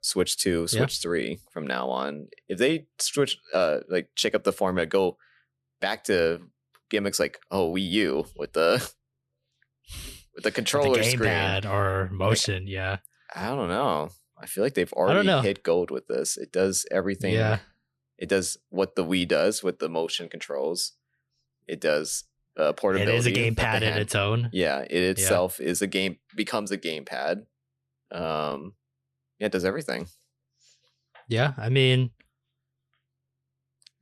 Switch two, switch yeah. three from now on. If they switch uh like check up the format, go back to gimmicks like oh Wii U with the with the controller with the game screen. Pad or motion, like, yeah. I don't know. I feel like they've already know. hit gold with this. It does everything yeah it does what the Wii does with the motion controls. It does uh portability. It is a game pad in hand. its own. Yeah, it itself yeah. is a game becomes a game pad. Um yeah, does everything. Yeah, I mean,